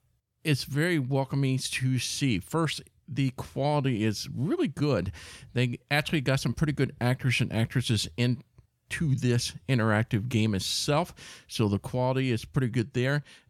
it's very welcoming to see. First, the quality is really good. They actually got some pretty good actors and actresses into this interactive game itself. So the quality is pretty good there.